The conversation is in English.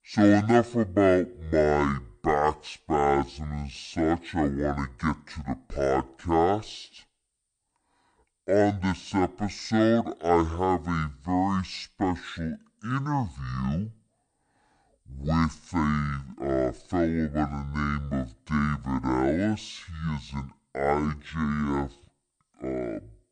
So enough about my back spasm and such. I want to get to the podcast. On this episode, I have a very special interview with a uh, fellow by the name of David Ellis. He is an IJF uh,